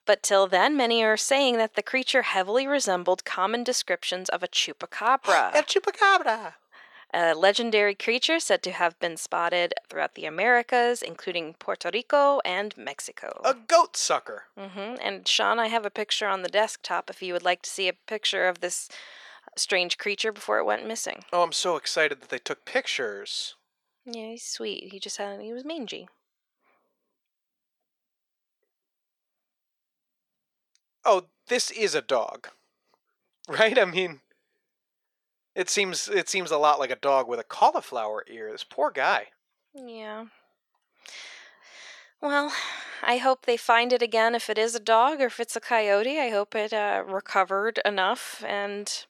But till then, many are saying that the creature heavily resembled common descriptions of a chupacabra. a chupacabra, a legendary creature said to have been spotted throughout the Americas, including Puerto Rico and Mexico. A goat sucker. Mm-hmm. And Sean, I have a picture on the desktop. If you would like to see a picture of this strange creature before it went missing. Oh, I'm so excited that they took pictures. Yeah, he's sweet. He just had—he was mangy. Oh this is a dog, right? I mean it seems it seems a lot like a dog with a cauliflower ear. This poor guy. Yeah Well, I hope they find it again if it is a dog or if it's a coyote. I hope it uh, recovered enough and